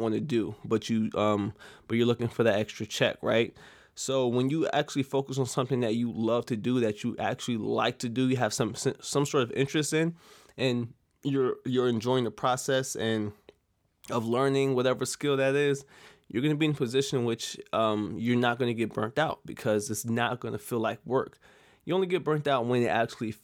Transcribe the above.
to do, but you um, but you're looking for that extra check, right? So when you actually focus on something that you love to do, that you actually like to do, you have some some sort of interest in, and you're you're enjoying the process and. Of learning whatever skill that is, you're going to be in a position in which um, you're not going to get burnt out because it's not going to feel like work. You only get burnt out when it actually